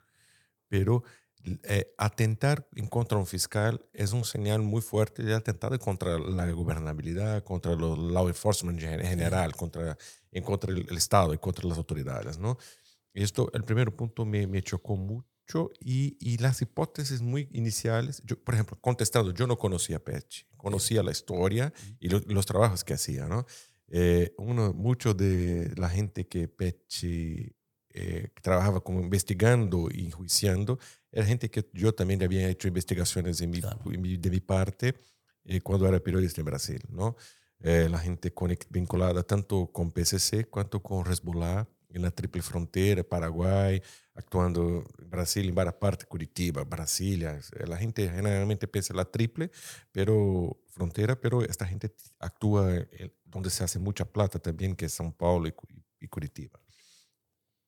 pero eh, atentar en contra de un fiscal es un señal muy fuerte de atentado contra la gobernabilidad, contra el law enforcement en general, sí. contra, en contra el, el Estado y contra las autoridades. ¿no? Esto, el primer punto me, me chocó mucho. Yo, y, y las hipótesis muy iniciales, yo, por ejemplo, contestado, yo no conocía PET, conocía sí. la historia sí. y, lo, y los trabajos que hacía, ¿no? Eh, uno, mucho de la gente que PET eh, trabajaba como investigando y juiciando, era gente que yo también había hecho investigaciones en mi, claro. en mi, de mi parte eh, cuando era periodista en Brasil, ¿no? Eh, la gente con, vinculada tanto con PCC, cuanto con Resbolá en la triple frontera, Paraguay, actuando en Brasil en varias partes, Curitiba, Brasilia. La gente generalmente piensa en la triple pero, frontera, pero esta gente actúa donde se hace mucha plata también, que es São Paulo y, y Curitiba.